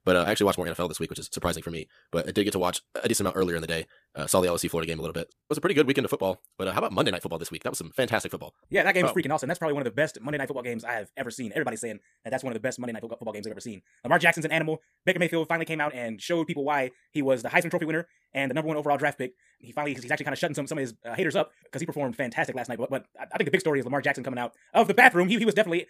but uh, I actually watched more NFL this week, which is surprising for me. But I did get to watch a decent amount earlier in the day. Uh, saw the LSU Florida game a little bit. It was a pretty good weekend of football. But uh, how about Monday night football this week? That was some fantastic football. Yeah, that game oh. was freaking awesome. That's probably one of the best Monday night football games I have ever seen. Everybody's saying. Now that's one of the best Monday night fo- football games they've ever seen. Lamar Jackson's an animal. Baker Mayfield finally came out and showed people why he was the Heisman Trophy winner and the number one overall draft pick. He finally he's actually kind of shutting some some of his uh, haters up because he performed fantastic last night. But but I, I think the big story is Lamar Jackson coming out of the bathroom. He he was definitely